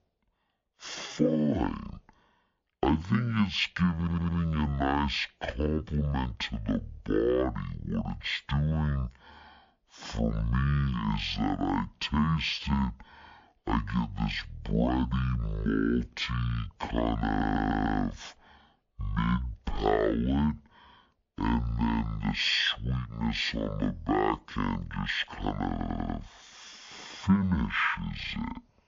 fine. I think it's giving a nice compliment to the body. What it's doing for me is that I taste it, I get this bready, malty kind of mid palate, and then the sweetness on the back end just kind of finishes it.